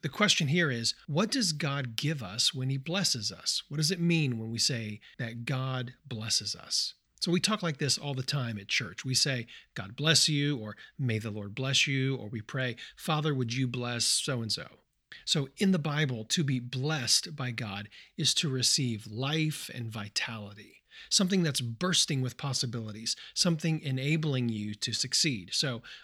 the question here is, what does God give us when he blesses us? What does it mean when we say that God blesses us? So, we talk like this all the time at church. We say, God bless you, or may the Lord bless you, or we pray, Father, would you bless so and so? So, in the Bible, to be blessed by God is to receive life and vitality. Something that's bursting with possibilities, something enabling you to succeed. So,